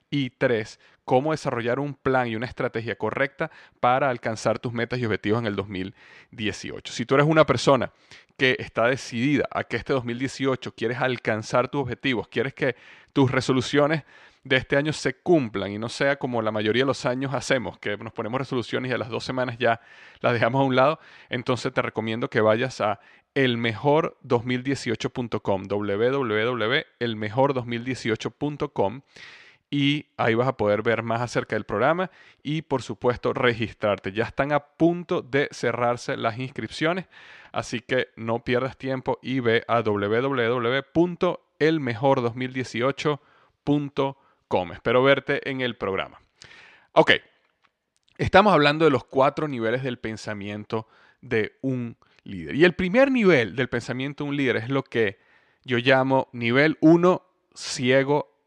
Y tres, cómo desarrollar un plan y una estrategia correcta para alcanzar tus metas y objetivos en el 2018. Si tú eres una persona que está decidida a que este 2018 quieres alcanzar tus objetivos, quieres que tus resoluciones de este año se cumplan y no sea como la mayoría de los años hacemos, que nos ponemos resoluciones y a las dos semanas ya las dejamos a un lado, entonces te recomiendo que vayas a elmejor2018.com, www.elmejor2018.com y ahí vas a poder ver más acerca del programa y por supuesto registrarte. Ya están a punto de cerrarse las inscripciones, así que no pierdas tiempo y ve a www.elmejor2018.com. Espero verte en el programa. Ok, estamos hablando de los cuatro niveles del pensamiento de un líder. Y el primer nivel del pensamiento de un líder es lo que yo llamo nivel 1, ciego